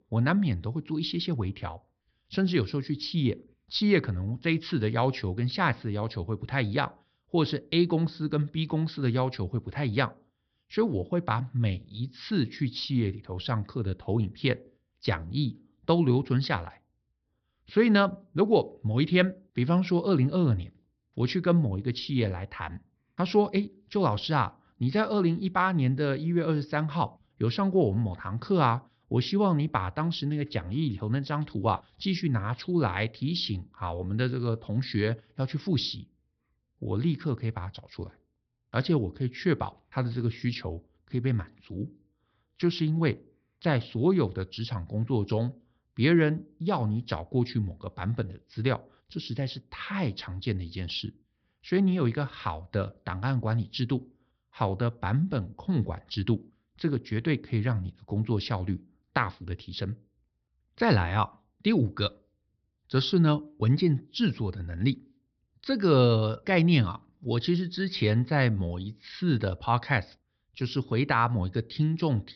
我难免都会做一些些微调，甚至有时候去企业，企业可能这一次的要求跟下一次的要求会不太一样，或者是 A 公司跟 B 公司的要求会不太一样，所以我会把每一次去企业里头上课的投影片、讲义都留存下来。所以呢，如果某一天，比方说二零二二年，我去跟某一个企业来谈，他说：“哎、欸，周老师啊，你在二零一八年的一月二十三号有上过我们某堂课啊？”我希望你把当时那个讲义里头那张图啊，继续拿出来提醒啊，我们的这个同学要去复习。我立刻可以把它找出来，而且我可以确保他的这个需求可以被满足，就是因为在所有的职场工作中，别人要你找过去某个版本的资料，这实在是太常见的一件事。所以你有一个好的档案管理制度，好的版本控管制度，这个绝对可以让你的工作效率。大幅的提升。再来啊，第五个则是呢文件制作的能力这个概念啊，我其实之前在某一次的 podcast，就是回答某一个听众